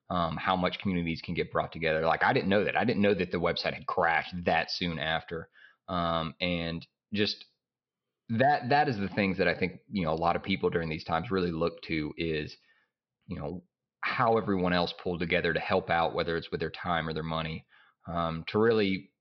um, how much communities can get brought together. Like I didn't know that I didn't know that the website had crashed that soon after, um, and just that that is the things that I think you know a lot of people during these times really look to is you know how everyone else pulled together to help out, whether it's with their time or their money, um, to really